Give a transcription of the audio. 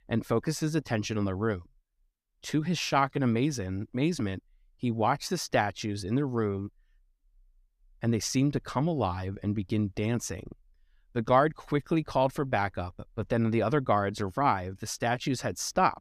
and focused his attention on the room. To his shock and amazement, he watched the statues in the room, and they seemed to come alive and begin dancing. The guard quickly called for backup, but then the other guards arrived. The statues had